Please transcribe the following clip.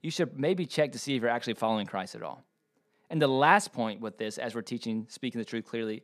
you should maybe check to see if you're actually following Christ at all. And the last point with this, as we're teaching speaking the truth clearly,